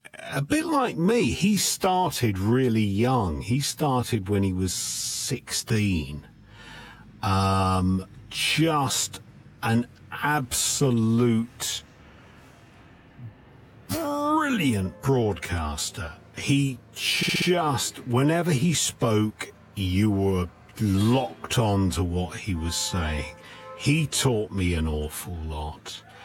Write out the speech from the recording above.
a bit like me, he started really young. he started when he was 16. Um, just an absolute brilliant broadcaster. he just, whenever he spoke, you were locked on to what he was saying. he taught me an awful lot.